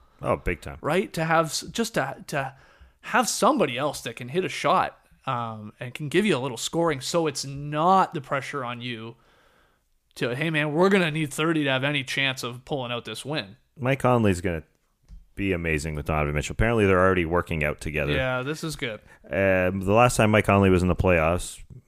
Oh, big time! Right to have just to. to have somebody else that can hit a shot um, and can give you a little scoring, so it's not the pressure on you to, hey man, we're gonna need thirty to have any chance of pulling out this win. Mike Conley's gonna be amazing with Donovan Mitchell. Apparently, they're already working out together. Yeah, this is good. Uh, the last time Mike Conley was in the playoffs,